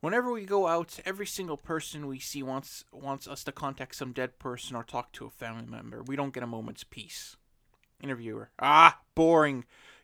Whenever we go out, every single person we see wants wants us to contact some dead person or talk to a family member. We don't get a moment's peace. Interviewer. Ah, boring.